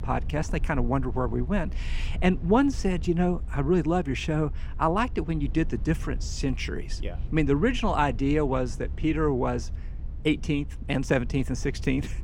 podcasts. they kind of wonder where we went. And one said, "You know, I really love your show. I liked it when you did the different centuries. Yeah, I mean, the original idea was that Peter was, eighteenth and seventeenth and sixteenth